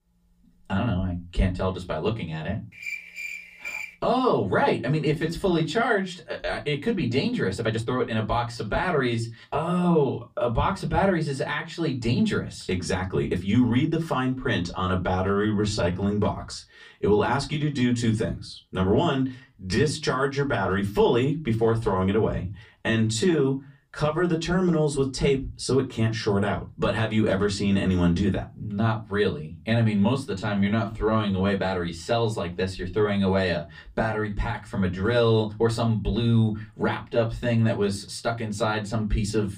I don't know. I can't tell just by looking at it. Oh, right. I mean, if it's fully charged, it could be dangerous if I just throw it in a box of batteries. Oh, a box of batteries is actually dangerous. Exactly. If you read the fine print on a battery recycling box, it will ask you to do two things. Number one, discharge your battery fully before throwing it away. And two, Cover the terminals with tape so it can't short out. But have you ever seen anyone do that? Not really. And I mean, most of the time, you're not throwing away battery cells like this. You're throwing away a battery pack from a drill or some blue wrapped up thing that was stuck inside some piece of